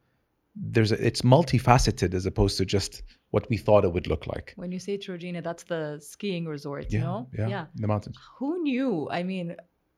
There's a, It's multifaceted as opposed to just what we thought it would look like. When you say Trojina, that's the skiing resort, you know? Yeah. No? yeah. yeah. In the mountains. Who knew? I mean,